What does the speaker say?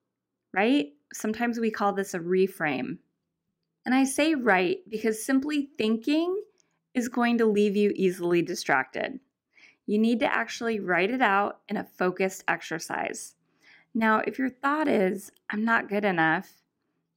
right? Sometimes we call this a reframe. And I say write because simply thinking is going to leave you easily distracted. You need to actually write it out in a focused exercise. Now, if your thought is, I'm not good enough,